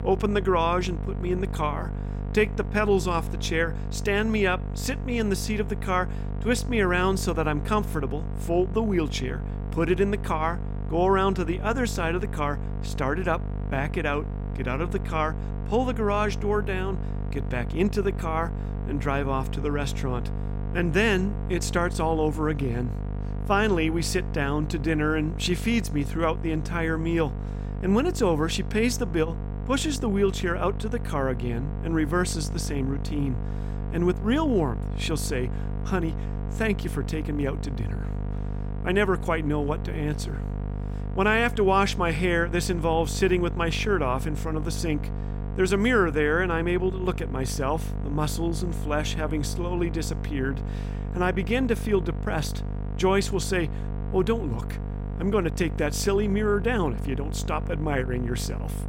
open the garage and put me in the car, take the pedals off the chair, stand me up, sit me in the seat of the car, twist me around so that I'm comfortable, fold the wheelchair, put it in the car. Go around to the other side of the car, start it up, back it out, get out of the car, pull the garage door down, get back into the car, and drive off to the restaurant. And then it starts all over again. Finally, we sit down to dinner, and she feeds me throughout the entire meal. And when it's over, she pays the bill, pushes the wheelchair out to the car again, and reverses the same routine. And with real warmth, she'll say, Honey, thank you for taking me out to dinner. I never quite know what to answer. When I have to wash my hair, this involves sitting with my shirt off in front of the sink. There's a mirror there, and I'm able to look at myself, the muscles and flesh having slowly disappeared, and I begin to feel depressed. Joyce will say, Oh, don't look. I'm going to take that silly mirror down if you don't stop admiring yourself.